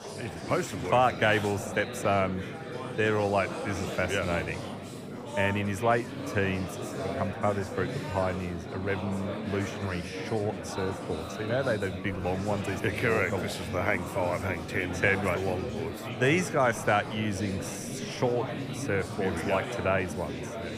he's a poster boy Clark for Gable's stepson they're all like this is fascinating yeah. and in his late teens becomes part of this group that pioneers a revolutionary short surfboard so you know they the big long ones these yeah, correct this is the hang five hang ten, ten boards, right. the long boards these guys start using short surfboards like today's ones yeah.